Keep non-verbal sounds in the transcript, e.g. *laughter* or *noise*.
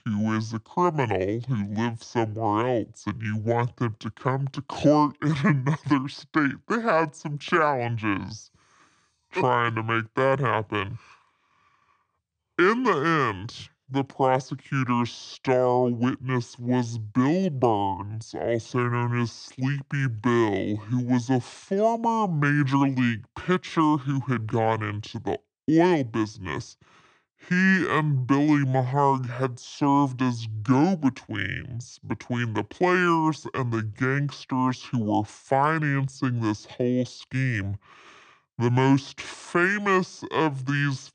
is a criminal who lives somewhere else and you want them to come to court in another state. They had some challenges *laughs* trying to make that happen. In the end, the prosecutor's star witness was Bill Burns, also known as Sleepy Bill, who was a former major league pitcher who had gone into the oil business. He and Billy Maharg had served as go betweens between the players and the gangsters who were financing this whole scheme. The most famous of these